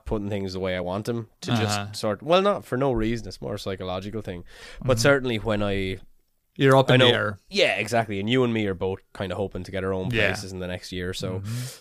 putting things the way I want them to. Uh-huh. Just sort well, not for no reason. It's more a psychological thing, but mm-hmm. certainly when I you're up in the air. Yeah, exactly. And you and me are both kind of hoping to get our own places yeah. in the next year or so. Mm-hmm.